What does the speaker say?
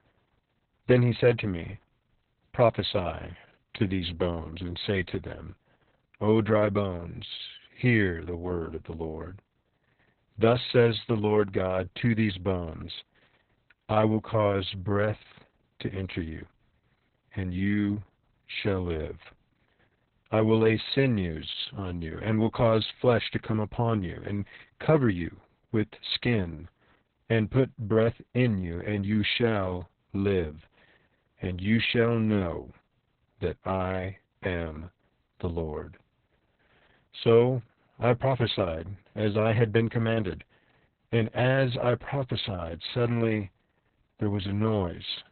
Then he said to me, Prophesy to these bones and say to them, O dry bones, hear the word of the Lord. Thus says the Lord God to these bones I will cause breath to enter you, and you shall live. I will lay sinews on you, and will cause flesh to come upon you, and cover you with skin, and put breath in you, and you shall live, and you shall know that I am the Lord. So I prophesied as I had been commanded, and as I prophesied, suddenly there was a noise,